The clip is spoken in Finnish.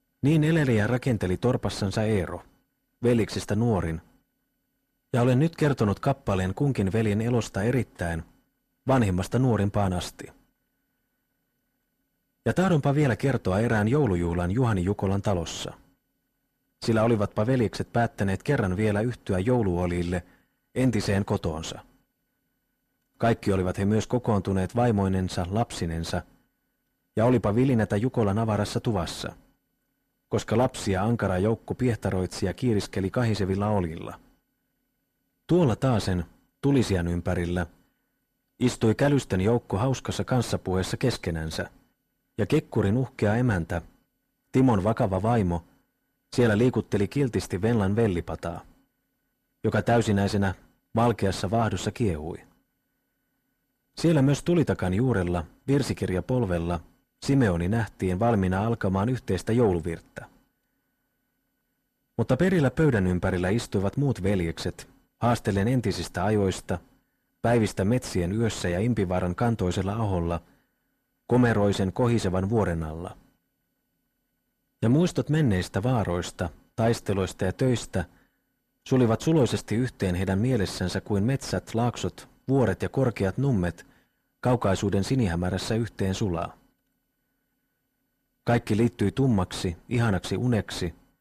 Niin Eleliä rakenteli torpassansa Eero, veliksistä nuorin, ja olen nyt kertonut kappaleen kunkin veljen elosta erittäin vanhimmasta nuorimpaan asti. Ja tahdonpa vielä kertoa erään joulujuulan Juhani Jukolan talossa. Sillä olivatpa velikset päättäneet kerran vielä yhtyä jouluolille entiseen kotoonsa. Kaikki olivat he myös kokoontuneet vaimoinensa, lapsinensa, ja olipa vilinätä Jukolan avarassa tuvassa, koska lapsia ankara joukko piehtaroitsi ja kiiriskeli kahisevilla olilla. Tuolla taasen, tulisian ympärillä, istui kälysten joukko hauskassa kanssapuheessa keskenänsä, ja kekkurin uhkea emäntä, Timon vakava vaimo, siellä liikutteli kiltisti Venlan vellipataa, joka täysinäisenä valkeassa vaahdussa kiehui. Siellä myös tulitakan juurella, virsikirja polvella, Simeoni nähtiin valmiina alkamaan yhteistä jouluvirttä. Mutta perillä pöydän ympärillä istuivat muut veljekset, haastellen entisistä ajoista, päivistä metsien yössä ja impivaran kantoisella aholla, komeroisen kohisevan vuoren alla. Ja muistot menneistä vaaroista, taisteloista ja töistä sulivat suloisesti yhteen heidän mielessänsä kuin metsät, laaksot, vuoret ja korkeat nummet kaukaisuuden sinihämärässä yhteen sulaa. Kaikki liittyi tummaksi, ihanaksi uneksi